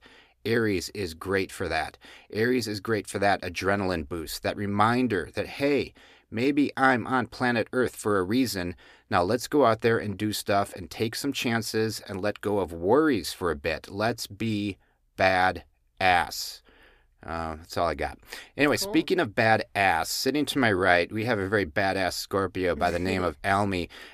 Aries is great for that. Aries is great for that adrenaline boost, that reminder that hey. Maybe I'm on planet Earth for a reason. Now let's go out there and do stuff and take some chances and let go of worries for a bit. Let's be badass. ass. Uh, that's all I got. Anyway, cool. speaking of badass, sitting to my right, we have a very badass Scorpio by the name of Almy.